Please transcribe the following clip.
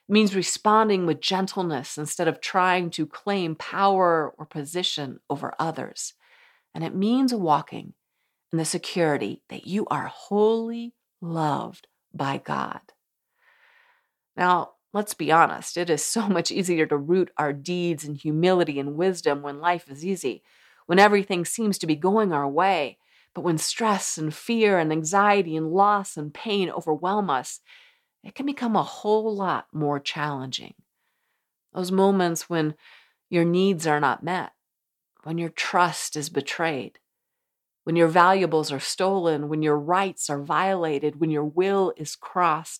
it means responding with gentleness instead of trying to claim power or position over others and it means walking in the security that you are wholly loved by God Now let's be honest it is so much easier to root our deeds in humility and wisdom when life is easy when everything seems to be going our way but when stress and fear and anxiety and loss and pain overwhelm us, it can become a whole lot more challenging. Those moments when your needs are not met, when your trust is betrayed, when your valuables are stolen, when your rights are violated, when your will is